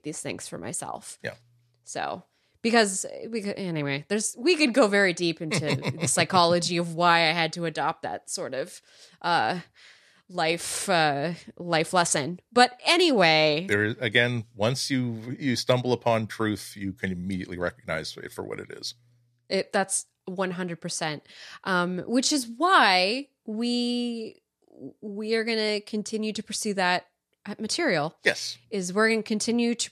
these things for myself. Yeah. So because we anyway, there's we could go very deep into the psychology of why I had to adopt that sort of. Uh, life uh life lesson. But anyway, there is, again, once you you stumble upon truth, you can immediately recognize it for what it is. It that's 100%. Um which is why we we're going to continue to pursue that material. Yes. Is we're going to continue to